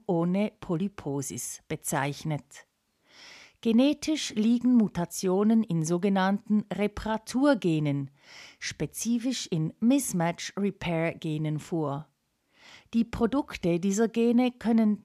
ohne Polyposis bezeichnet. Genetisch liegen Mutationen in sogenannten Reparaturgenen, spezifisch in Mismatch Repair-Genen vor. Die Produkte dieser Gene können